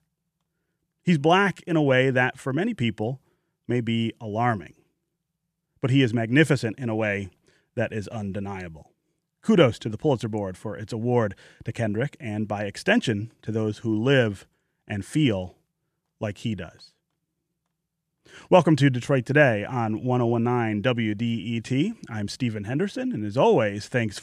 He's black in a way that for many people may be alarming, but he is magnificent in a way that is undeniable. Kudos to the Pulitzer Board for its award to Kendrick, and by extension, to those who live and feel like he does. Welcome to Detroit Today on 1019 WDET. I'm Stephen Henderson, and as always, thanks